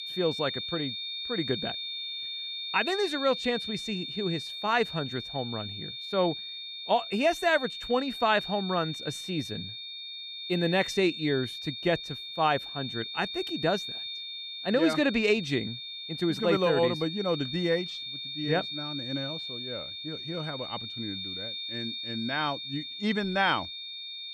feels like a pretty, pretty good bet. I think there's a real chance we see Hugh his five hundredth home run here. So all, he has to average twenty five home runs a season. In the next eight years to get to 500, I think he does that. I know yeah. he's going to be aging into his late a 30s. Older, but you know the DH with the DH yep. now in the NL, so yeah, he'll he'll have an opportunity to do that. And and now you, even now